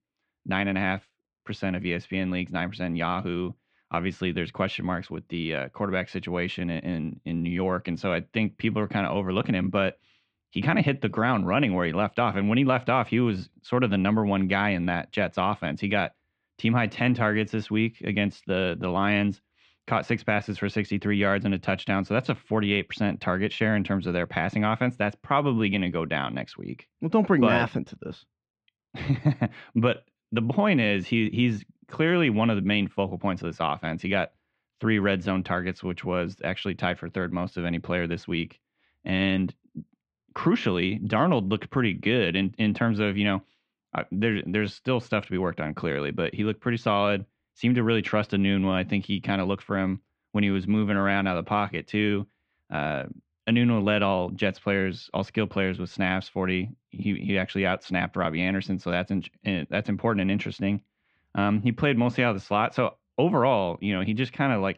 nine and a half percent of ESPN leagues, nine percent Yahoo. Obviously, there's question marks with the uh, quarterback situation in, in New York. And so I think people are kind of overlooking him, but he kind of hit the ground running where he left off. And when he left off, he was sort of the number one guy in that Jets offense. He got team high 10 targets this week against the the Lions, caught six passes for 63 yards and a touchdown. So that's a 48% target share in terms of their passing offense. That's probably gonna go down next week. Well, don't bring math into this. but the point is he he's clearly one of the main focal points of this offense he got 3 red zone targets which was actually tied for third most of any player this week and crucially Darnold looked pretty good in in terms of you know there's there's still stuff to be worked on clearly but he looked pretty solid seemed to really trust Anunwa. I think he kind of looked for him when he was moving around out of the pocket too uh Inunua led all Jets players all skill players with snaps 40 he he actually outsnapped Robbie Anderson so that's in, that's important and interesting um, he played mostly out of the slot, so overall, you know, he just kind of